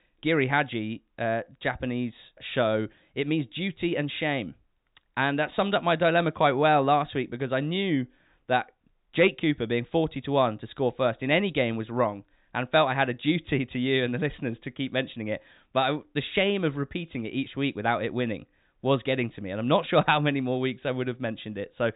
giri haji uh, japanese show it means duty and shame and that summed up my dilemma quite well last week because i knew that jake cooper being 40 to 1 to score first in any game was wrong and felt i had a duty to you and the listeners to keep mentioning it but I, the shame of repeating it each week without it winning was getting to me and i'm not sure how many more weeks i would have mentioned it so